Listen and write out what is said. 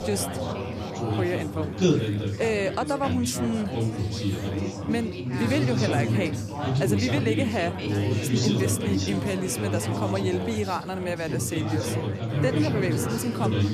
just. Mm. For your info. Yeah. Øh, og der var hun sådan. Men vi vil jo heller ikke have. Altså vi vil ikke have Nej. Sådan en vestlig imperialisme der skal komme og hjælpe Iranerne med mm. at være der saviors. Den her bevægelse den skal komme